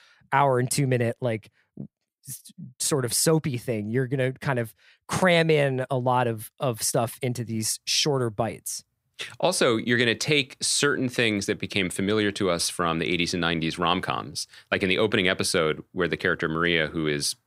hour and 2 minute like sort of soapy thing you're going to kind of cram in a lot of of stuff into these shorter bites Also, you're going to take certain things that became familiar to us from the 80s and 90s rom-coms, like in the opening episode where the character Maria, who is